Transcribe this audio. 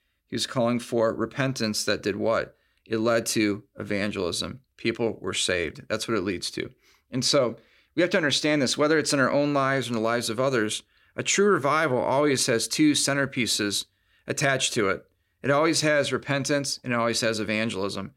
He was calling for repentance that did what? It led to evangelism. People were saved. That's what it leads to. And so we have to understand this, whether it's in our own lives or in the lives of others. A true revival always has two centerpieces attached to it. It always has repentance, and it always has evangelism.